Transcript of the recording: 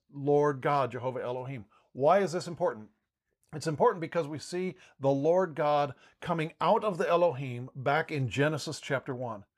Lord God Jehovah Elohim why is this important it's important because we see the Lord God coming out of the Elohim back in Genesis chapter 1